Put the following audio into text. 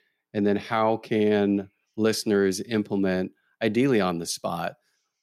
and then how can listeners implement ideally on the spot